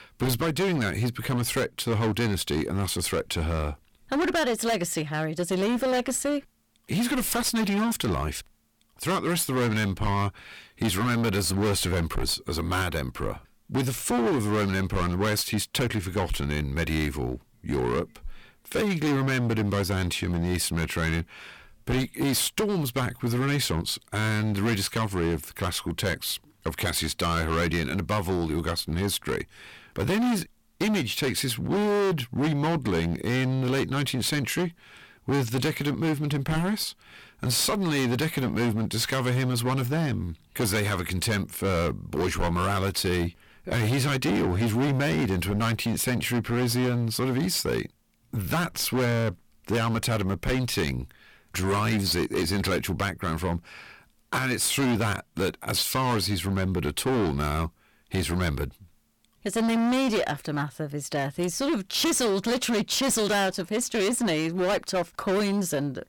because by doing that, he's become a threat to the whole dynasty, and that's a threat to her. And what about his legacy, Harry? Does he leave a legacy? he's got a fascinating afterlife throughout the rest of the roman empire he's remembered as the worst of emperors as a mad emperor with the fall of the roman empire in the west he's totally forgotten in medieval europe vaguely remembered in byzantium in the eastern mediterranean but he, he storms back with the renaissance and the rediscovery of the classical texts of cassius dio herodian and above all the augustan history but then his image takes this weird remodelling in the late nineteenth century with the decadent movement in Paris, and suddenly the decadent movement discover him as one of them because they have a contempt for bourgeois morality. Uh, he's ideal, he's remade into a 19th century Parisian sort of estate. That's where the Alma Tadema painting drives it, its intellectual background from, and it's through that that, as far as he's remembered at all now, he's remembered because in the immediate aftermath of his death he's sort of chiselled literally chiselled out of history isn't he he's wiped off coins and